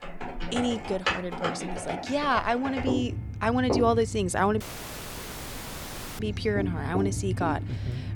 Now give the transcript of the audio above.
any good hearted person is like yeah I want to be i want to do all these things i want to be pure in heart i want to see god